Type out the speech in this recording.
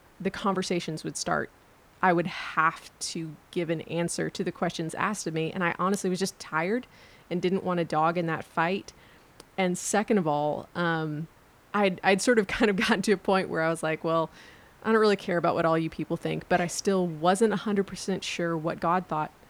the conversations would start i would have to give an answer to the questions asked of me and i honestly was just tired and didn't want to dog in that fight and second of all um i'd i'd sort of kind of gotten to a point where i was like well i don't really care about what all you people think but i still wasn't 100% sure what god thought